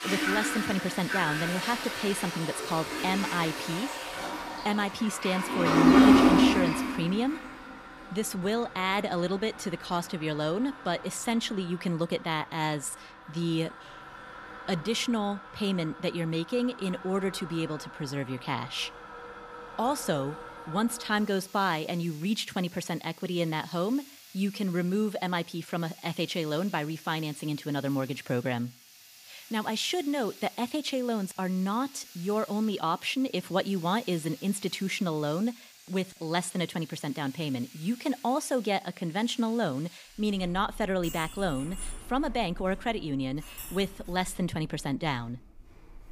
with less than 20% down, then you'll have to pay something that's called MIP. MIP stands for a mortgage insurance premium. This will add a little bit to the cost of your loan, but essentially you can look at that as the additional payment that you're making in order to be able to preserve your cash. Also, once time goes by and you reach 20% equity in that home, you can remove MIP from a FHA loan by refinancing into another mortgage program. Now, I should note that FHA loans are not your only option if what you want is an institutional loan with less than a 20% down payment. You can also get a conventional loan, meaning a not federally backed loan, from a bank or a credit union with less than 20% down.